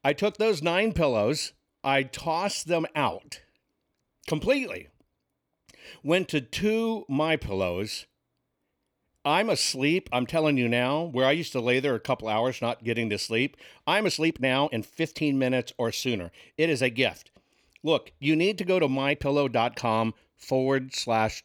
I took those nine pillows, I tossed them out completely, went to two my pillows. I'm asleep. I'm telling you now, where I used to lay there a couple hours, not getting to sleep, I'm asleep now in 15 minutes or sooner. It is a gift. Look, you need to go to mypillow.com forward slash